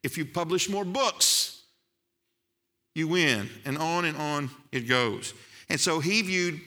If you publish more books, you win. And on and on it goes. And so he viewed